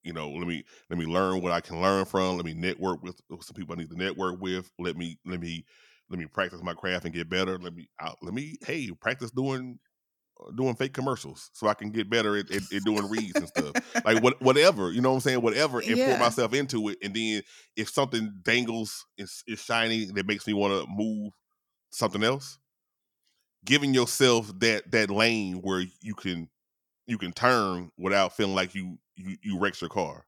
you know. Let me let me learn what I can learn from. Let me network with some people I need to network with. Let me let me let me practice my craft and get better. Let me I, let me hey, practice doing uh, doing fake commercials so I can get better at, at, at doing reads and stuff. like what, whatever you know, what I'm saying whatever and yeah. pour myself into it. And then if something dangles and is shiny that makes me want to move something else. Giving yourself that, that lane where you can you can turn without feeling like you, you, you wrecked your car. Um